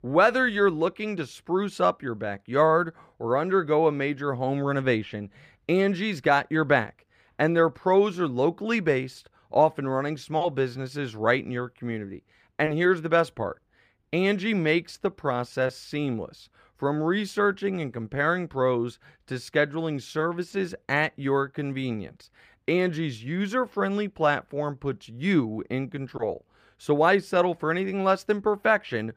Whether you're looking to spruce up your backyard or undergo a major home renovation, Angie's got your back. And their pros are locally based, often running small businesses right in your community. And here's the best part. Angie makes the process seamless. From researching and comparing pros to scheduling services at your convenience, Angie's user-friendly platform puts you in control. So, why settle for anything less than perfection